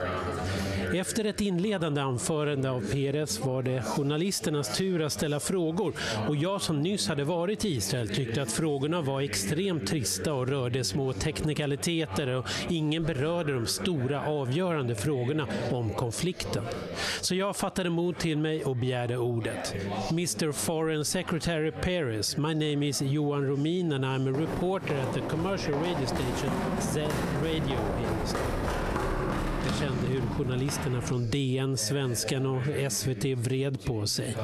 Efter ett inledande anförande av Peres var det journalisternas tur att ställa frågor och jag som nyss hade varit i Israel tyckte att frågorna var extremt trista och rörde små teknikaliteter och ingen berörde de stora avgörande frågorna om konflikten. Så jag fattade mod till mig och begärde ordet. Mr Foreign Secretary Peres, my name is Johan Romin and I'm a reporter at the commercial radio station Z-radio here in Stockholm. Jag kände hur journalisterna från DN, Svenskan och SVT vred på sig.